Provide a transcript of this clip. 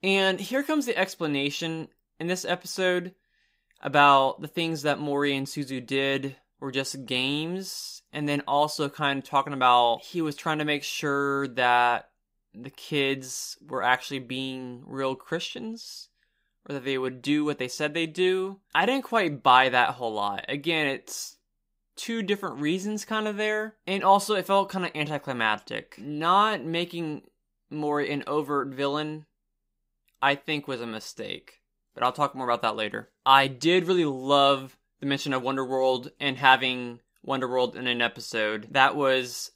And here comes the explanation in this episode about the things that Mori and Suzu did were just games, and then also kind of talking about he was trying to make sure that the kids were actually being real christians or that they would do what they said they'd do i didn't quite buy that whole lot again it's two different reasons kind of there and also it felt kind of anticlimactic not making more an overt villain i think was a mistake but i'll talk more about that later i did really love the mention of wonder world and having wonder world in an episode that was